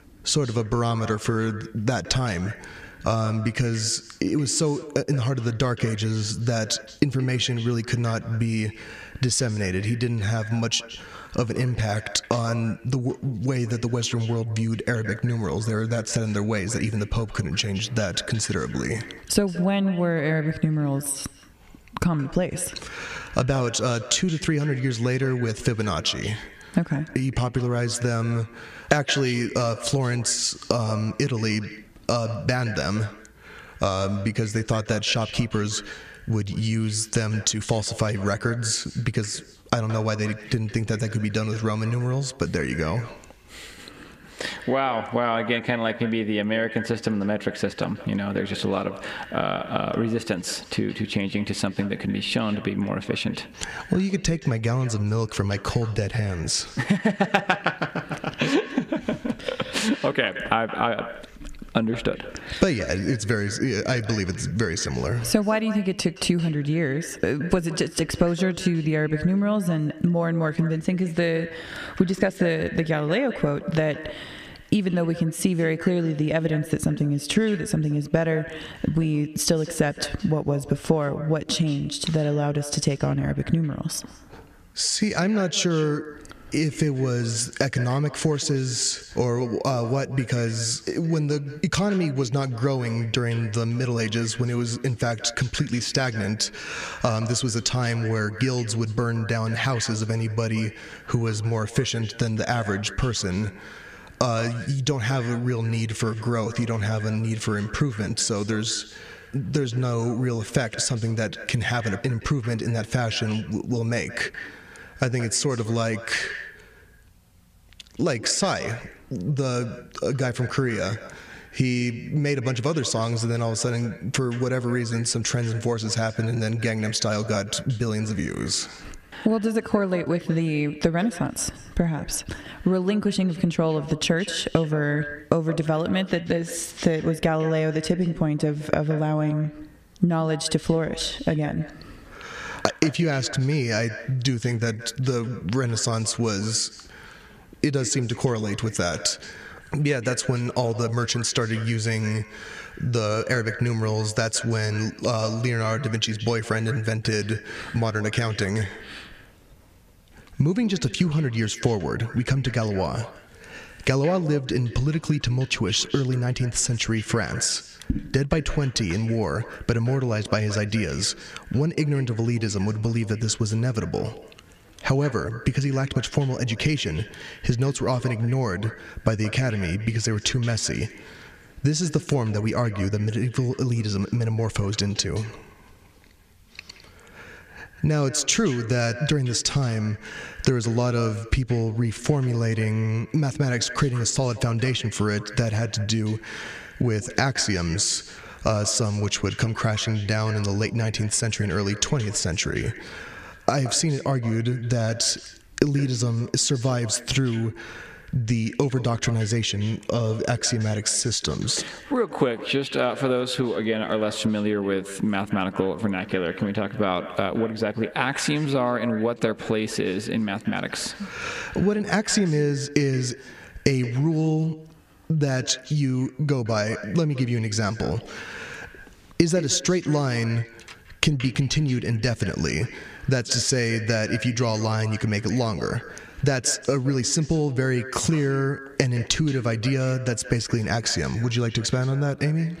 sort of a barometer for that time, um, because it was so in the heart of the Dark Ages that information really could not be disseminated. He didn't have much of an impact on the w- way that the Western world viewed Arabic numerals. They were that set in their ways that even the Pope couldn't change that considerably. So, when were Arabic numerals come to place? About uh, two to three hundred years later, with Fibonacci. Okay. He popularized them. Actually, uh, Florence, um, Italy, uh, banned them um, because they thought that shopkeepers would use them to falsify records. Because I don't know why they didn't think that that could be done with Roman numerals, but there you go. Wow! Wow! Again, kind of like maybe the American system and the metric system. You know, there's just a lot of uh, uh, resistance to, to changing to something that can be shown to be more efficient. Well, you could take my gallons of milk from my cold, dead hands. okay, I've I understood. But yeah, it's very. Yeah, I believe it's very similar. So why do you think it took two hundred years? Was it just exposure to the Arabic numerals and more and more convincing? Because the we discussed the the Galileo quote that. Even though we can see very clearly the evidence that something is true, that something is better, we still accept what was before, what changed that allowed us to take on Arabic numerals. See, I'm not sure if it was economic forces or uh, what, because when the economy was not growing during the Middle Ages, when it was in fact completely stagnant, um, this was a time where guilds would burn down houses of anybody who was more efficient than the average person. Uh, you don't have a real need for growth. You don't have a need for improvement. So there's, there's no real effect. Something that can have an improvement in that fashion w- will make. I think it's sort of like, like Psy, the a guy from Korea. He made a bunch of other songs, and then all of a sudden, for whatever reason, some trends and forces happened, and then Gangnam Style got billions of views. Well, does it correlate with the the Renaissance, perhaps? relinquishing of control of the church over over development that this that was Galileo the tipping point of of allowing knowledge to flourish again if you ask me i do think that the renaissance was it does seem to correlate with that yeah that's when all the merchants started using the arabic numerals that's when uh, leonardo da vinci's boyfriend invented modern accounting moving just a few hundred years forward, we come to galois. galois lived in politically tumultuous early 19th century france, dead by 20 in war, but immortalized by his ideas. one ignorant of elitism would believe that this was inevitable. however, because he lacked much formal education, his notes were often ignored by the academy because they were too messy. this is the form that we argue that medieval elitism metamorphosed into. now, it's true that during this time, there was a lot of people reformulating mathematics, creating a solid foundation for it that had to do with axioms, uh, some which would come crashing down in the late 19th century and early 20th century. I've seen it argued that elitism survives through the overdoctrinization of axiomatic systems. Real quick, just uh, for those who, again, are less familiar with mathematical vernacular, can we talk about uh, what exactly axioms are and what their place is in mathematics? What an axiom is is a rule that you go by. Let me give you an example is that a straight line can be continued indefinitely? That's to say that if you draw a line, you can make it longer. That's a really simple, very clear and intuitive idea that's basically an axiom. Would you like to expand on that, Amy?